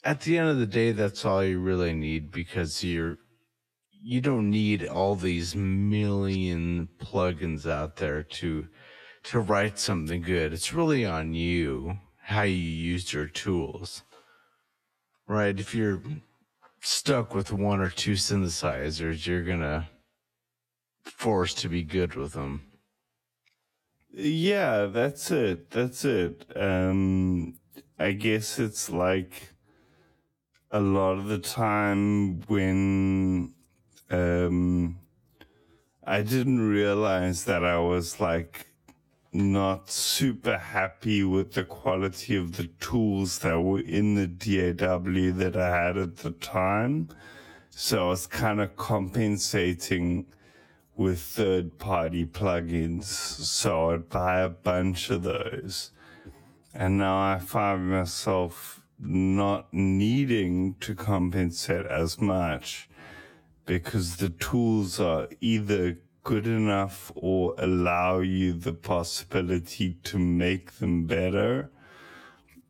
at the end of the day, that's all you really need because you're. You don't need all these million plugins out there to to write something good. It's really on you how you use your tools, right? If you're stuck with one or two synthesizers, you're gonna force to be good with them. Yeah, that's it. That's it. Um, I guess it's like a lot of the time when um, I didn't realize that I was like not super happy with the quality of the tools that were in the DAW that I had at the time. So I was kind of compensating with third party plugins. So I'd buy a bunch of those and now i find myself not needing to compensate as much because the tools are either good enough or allow you the possibility to make them better